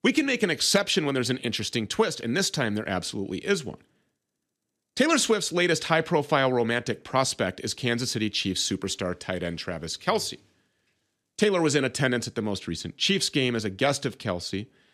we can make an exception when there's an interesting twist, and this time there absolutely is one. Taylor Swift's latest high profile romantic prospect is Kansas City Chiefs superstar tight end Travis Kelsey. Taylor was in attendance at the most recent Chiefs game as a guest of Kelsey.